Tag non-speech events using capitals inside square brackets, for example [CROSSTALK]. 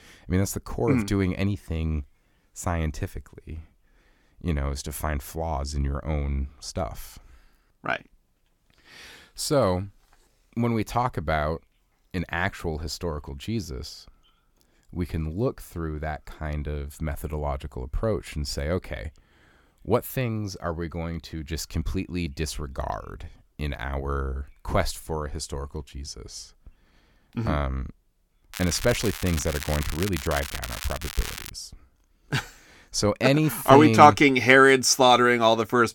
I mean, that's the core mm-hmm. of doing anything. Scientifically, you know, is to find flaws in your own stuff. Right. So when we talk about an actual historical Jesus, we can look through that kind of methodological approach and say, okay, what things are we going to just completely disregard in our quest for a historical Jesus? Mm-hmm. Um, and especially things that are going to really drive down our probabilities. So any anything... [LAUGHS] are we talking Herod slaughtering all the